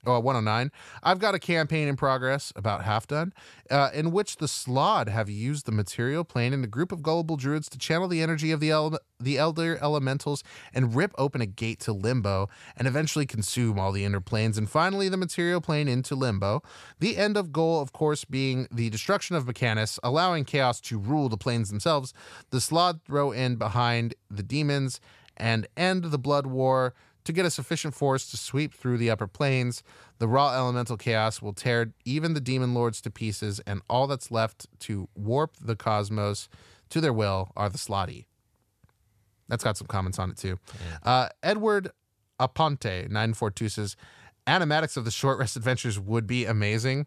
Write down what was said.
Oh, 109 i've got a campaign in progress about half done uh, in which the slod have used the material plane and a group of gullible druids to channel the energy of the, ele- the elder elementals and rip open a gate to limbo and eventually consume all the inner planes and finally the material plane into limbo the end of goal of course being the destruction of mechanis allowing chaos to rule the planes themselves the slod throw in behind the demons and end the blood war to get a sufficient force to sweep through the upper planes, the raw elemental chaos will tear even the demon lords to pieces, and all that's left to warp the cosmos to their will are the slotty. That's got some comments on it, too. Uh, Edward Aponte, 942, says, Animatics of the short rest adventures would be amazing.